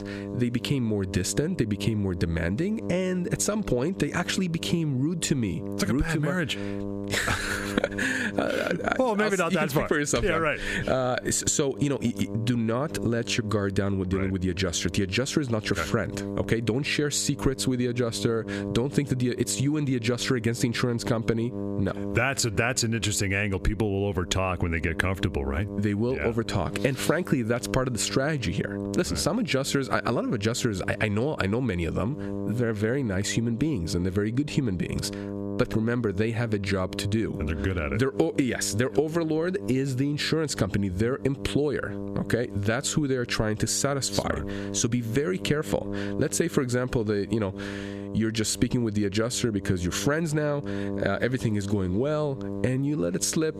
they became more distant, they became more demanding, and at some point, they actually became rude to me. It's like rude a bad marriage. My... Oh, uh, well, maybe I'll not that far. For yourself yeah, then. right. Uh, so you know, y- y- do not let your guard down when dealing right. with the adjuster. The adjuster is not your okay. friend. Okay, don't share secrets with the adjuster. Don't think that the, it's you and the adjuster against the insurance company. No, that's a that's an interesting angle. People will overtalk when they get comfortable, right? They will yeah. overtalk, and frankly, that's part of the strategy here. Listen, right. some adjusters, I, a lot of adjusters, I, I know, I know many of them. They're very nice human beings, and they're very good human beings but remember they have a job to do and they're good at it o- yes their overlord is the insurance company their employer okay that's who they're trying to satisfy Smart. so be very careful let's say for example that you know you're just speaking with the adjuster because you're friends now uh, everything is going well and you let it slip